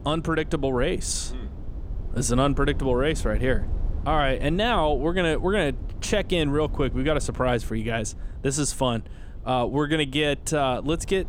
unpredictable race. Mm. This is an unpredictable race right here. All right, and now we're gonna we're gonna check in real quick. We've got a surprise for you guys. This is fun. Uh, we're gonna get uh, let's get